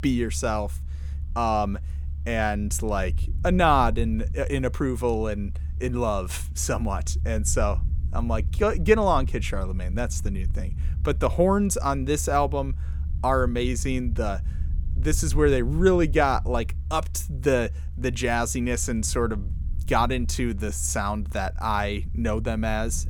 be yourself um and like a nod in in approval and in love, somewhat, and so I'm like, get along, kid, Charlemagne. That's the new thing. But the horns on this album are amazing. The this is where they really got like upped the the jazziness and sort of got into the sound that I know them as.